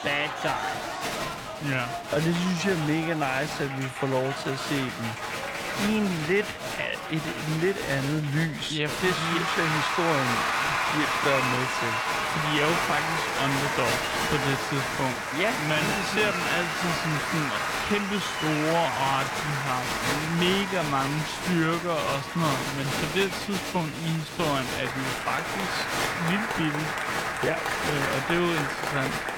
bad guys. Ja. Og det synes jeg er mega nice, at vi får lov til at se dem i en lidt, et, et lidt andet lys. Ja, fordi, og det synes jeg, at historien gør med til. Fordi de er jo faktisk underdogs på det tidspunkt. Ja, Man det, du ser synes. dem altid som sådan kæmpe store, og de har mega mange styrker og sådan noget. Men på det tidspunkt i historien er de jo faktisk lille bitte. Ja, Og det er jo interessant.